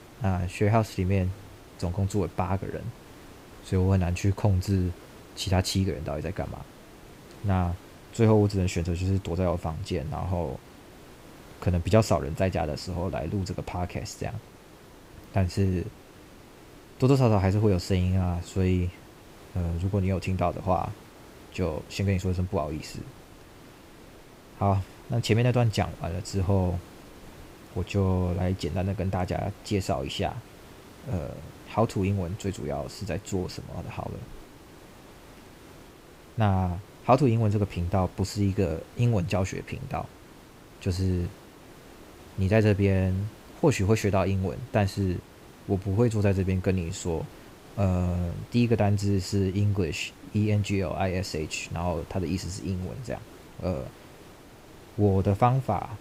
，那 share house 里面。总共住了八个人，所以我很难去控制其他七个人到底在干嘛。那最后我只能选择就是躲在我房间，然后可能比较少人在家的时候来录这个 podcast 这样。但是多多少少还是会有声音啊，所以呃，如果你有听到的话，就先跟你说一声不好意思。好，那前面那段讲完了之后，我就来简单的跟大家介绍一下。呃，好土英文最主要是在做什么的？好了，那好土英文这个频道不是一个英文教学频道，就是你在这边或许会学到英文，但是我不会坐在这边跟你说，呃，第一个单字是 English，E N G L I S H，然后它的意思是英文这样。呃，我的方法